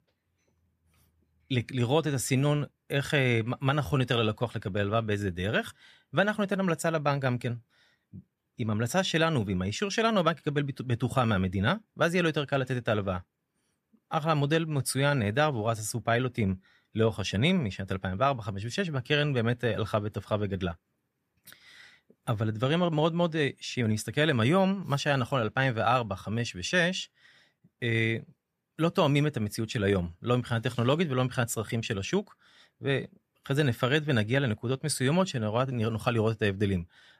ל, ל, לראות את הסינון, איך, מה נכון יותר ללקוח לקבל הלוואה, באיזה דרך, ואנחנו ניתן המלצה לבנק גם כן. עם המלצה שלנו ועם האישור שלנו הבנק יקבל בטוחה מהמדינה, ואז יהיה לו יותר קל לתת את ההלוואה. אחלה מודל מצוין נהדר והוא רץ עשו פיילוטים לאורך השנים משנת 2004-2005-2006 והקרן באמת הלכה וטווחה וגדלה. אבל הדברים המאוד מאוד, מאוד שאם נסתכל עליהם היום, מה שהיה נכון 2004-2005-2006, אה, לא תואמים את המציאות של היום, לא מבחינה טכנולוגית ולא מבחינת צרכים של השוק, ואחרי זה נפרט ונגיע לנקודות מסוימות שנוכל לראות את ההבדלים.